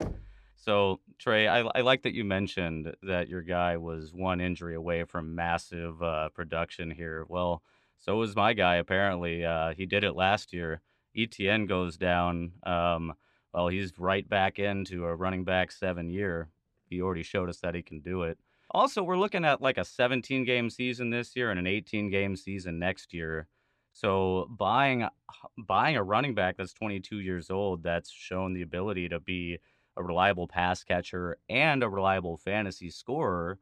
So, Trey, I, I like that you mentioned that your guy was one injury away from massive, uh, production here. Well... So is my guy. Apparently uh, he did it last year. ETN goes down. Um, well, he's right back into a running back seven year. He already showed us that he can do it. Also, we're looking at like a 17 game season this year and an 18 game season next year. So buying buying a running back that's 22 years old, that's shown the ability to be a reliable pass catcher and a reliable fantasy scorer